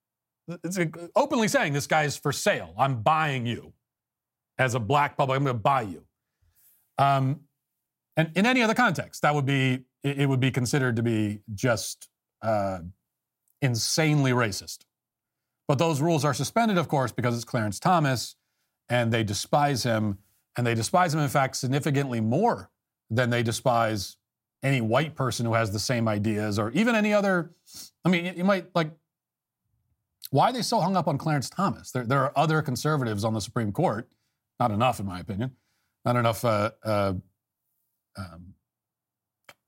It's openly saying this guy's for sale. I'm buying you, as a black public. I'm going to buy you. Um, and in any other context, that would be it would be considered to be just uh, insanely racist. But those rules are suspended, of course, because it's Clarence Thomas, and they despise him, and they despise him in fact significantly more than they despise. Any white person who has the same ideas, or even any other, I mean, you might like, why are they so hung up on Clarence Thomas? There, there are other conservatives on the Supreme Court, not enough, in my opinion, not enough uh, uh, um,